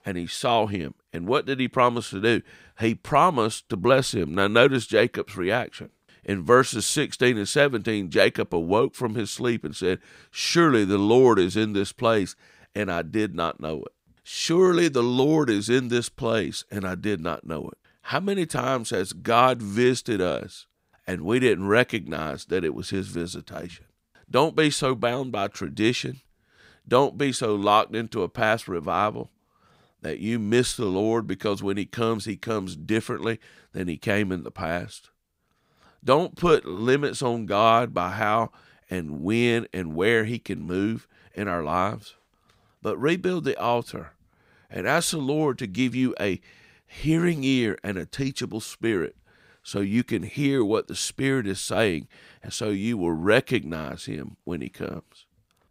and he saw him. And what did he promise to do? He promised to bless him. Now, notice Jacob's reaction. In verses 16 and 17, Jacob awoke from his sleep and said, Surely the Lord is in this place, and I did not know it. Surely the Lord is in this place, and I did not know it. How many times has God visited us and we didn't recognize that it was his visitation? Don't be so bound by tradition. Don't be so locked into a past revival that you miss the Lord because when he comes, he comes differently than he came in the past. Don't put limits on God by how and when and where he can move in our lives, but rebuild the altar and ask the Lord to give you a hearing ear and a teachable spirit so you can hear what the Spirit is saying and so you will recognize him when he comes.